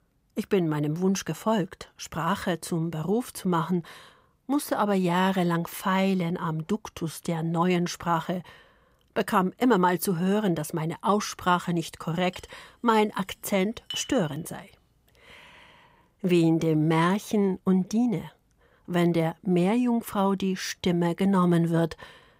Ich bin meinem Wunsch gefolgt, Sprache zum Beruf zu machen, musste aber jahrelang feilen am Duktus der neuen Sprache, bekam immer mal zu hören, dass meine Aussprache nicht korrekt, mein Akzent störend sei. Wie in dem Märchen Undine, wenn der Meerjungfrau die Stimme genommen wird,